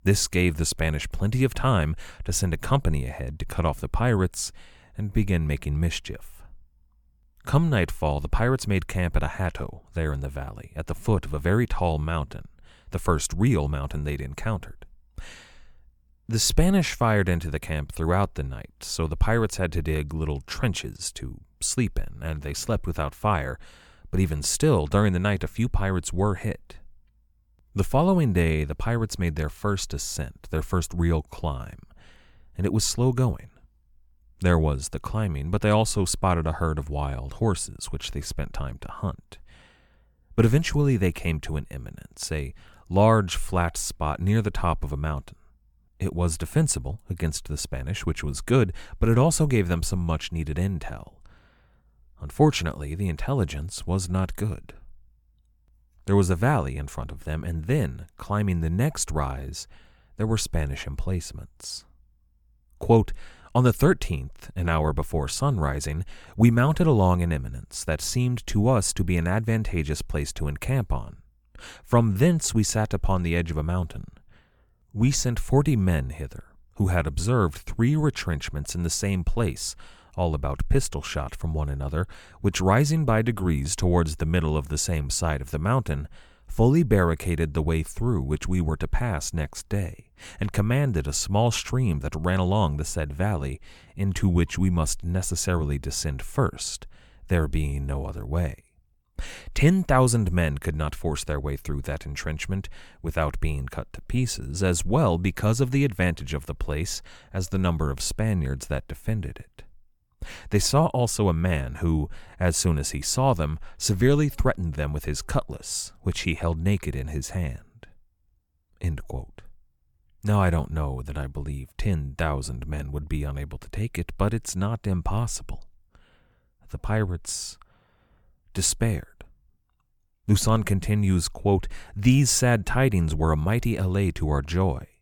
This gave the Spanish plenty of time to send a company ahead to cut off the pirates and begin making mischief. Come nightfall, the pirates made camp at a hatto there in the valley, at the foot of a very tall mountain, the first real mountain they'd encountered. The Spanish fired into the camp throughout the night, so the pirates had to dig little trenches to sleep in, and they slept without fire, but even still, during the night a few pirates were hit. The following day the pirates made their first ascent, their first real climb, and it was slow going. There was the climbing, but they also spotted a herd of wild horses, which they spent time to hunt. But eventually they came to an eminence, a large flat spot near the top of a mountain. It was defensible against the Spanish, which was good, but it also gave them some much needed intel. Unfortunately the intelligence was not good. There was a valley in front of them, and then, climbing the next rise, there were Spanish emplacements. Quote, on the thirteenth, an hour before sunrising, we mounted along an eminence that seemed to us to be an advantageous place to encamp on. From thence we sat upon the edge of a mountain. We sent forty men hither, who had observed three retrenchments in the same place. All about pistol shot from one another, which rising by degrees towards the middle of the same side of the mountain, fully barricaded the way through which we were to pass next day, and commanded a small stream that ran along the said valley, into which we must necessarily descend first, there being no other way. Ten thousand men could not force their way through that entrenchment without being cut to pieces, as well because of the advantage of the place as the number of Spaniards that defended it. They saw also a man who, as soon as he saw them, severely threatened them with his cutlass, which he held naked in his hand. End quote. Now I don't know that I believe ten thousand men would be unable to take it, but it's not impossible. The pirates despaired. Lusanne continues, quote, These sad tidings were a mighty allay to our joy.